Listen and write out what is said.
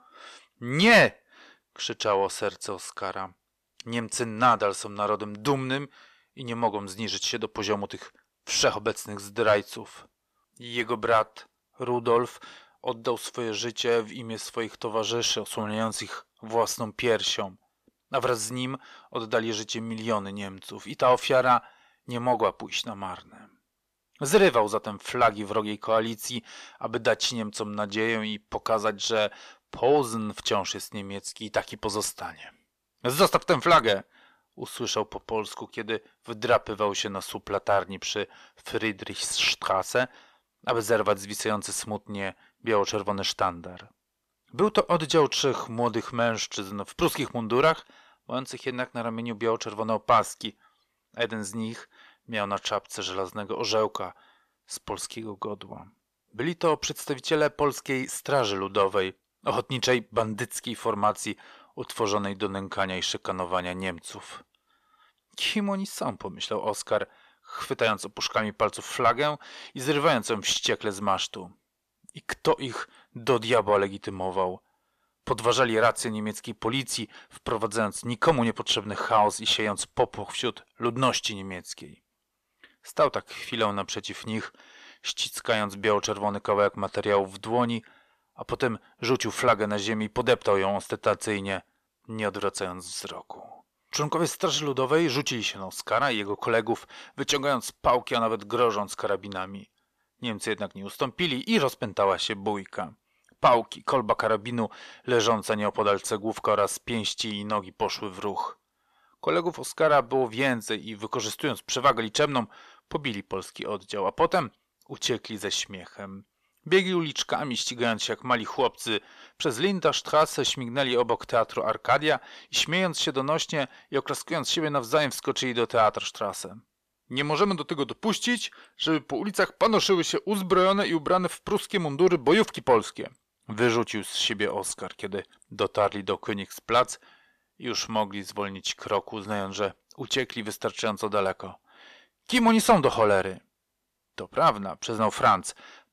Nie, krzyczało serce Oskara. Niemcy nadal są narodem dumnym i nie mogą zniżyć się do poziomu tych wszechobecnych zdrajców. Jego brat Rudolf oddał swoje życie w imię swoich towarzyszy osłaniających własną piersią, a wraz z nim oddali życie miliony Niemców i ta ofiara nie mogła pójść na marne. Zrywał zatem flagi wrogiej koalicji, aby dać Niemcom nadzieję i pokazać, że Pozn wciąż jest niemiecki i taki pozostanie. Zostaw tę flagę! usłyszał po polsku, kiedy wydrapywał się na słup latarni przy Friedrichsstraße, aby zerwać zwisający smutnie biało-czerwony sztandar. Był to oddział trzech młodych mężczyzn w pruskich mundurach, mających jednak na ramieniu biało-czerwone opaski. A jeden z nich miał na czapce żelaznego orzełka z polskiego godła. Byli to przedstawiciele Polskiej Straży Ludowej, ochotniczej bandyckiej formacji utworzonej do nękania i szykanowania Niemców. Kim oni są? pomyślał Oskar, chwytając opuszkami palców flagę i zrywając ją wściekle z masztu i kto ich do diabła legitymował. Podważali rację niemieckiej policji, wprowadzając nikomu niepotrzebny chaos i siejąc popłoch wśród ludności niemieckiej. Stał tak chwilę naprzeciw nich, ściskając biało-czerwony kawałek materiału w dłoni, a potem rzucił flagę na ziemi i podeptał ją ostentacyjnie, nie odwracając wzroku. Członkowie Straży Ludowej rzucili się na Skara i jego kolegów, wyciągając pałki, a nawet grożąc karabinami. Niemcy jednak nie ustąpili i rozpętała się bójka. Pałki, kolba karabinu, leżąca nieopodal cegłówka oraz pięści i nogi poszły w ruch. Kolegów Oskara było więcej i wykorzystując przewagę liczebną pobili polski oddział, a potem uciekli ze śmiechem. Biegli uliczkami, ścigając się jak mali chłopcy. Przez Linda trasę śmignęli obok teatru Arkadia i śmiejąc się donośnie i oklaskując siebie nawzajem wskoczyli do Teatru Strasse. Nie możemy do tego dopuścić, żeby po ulicach panoszyły się uzbrojone i ubrane w pruskie mundury bojówki polskie. Wyrzucił z siebie Oskar, kiedy dotarli do Königsplatz. plac już mogli zwolnić kroku, znając, że uciekli wystarczająco daleko. Kim oni są do cholery? To prawda, przyznał Franc,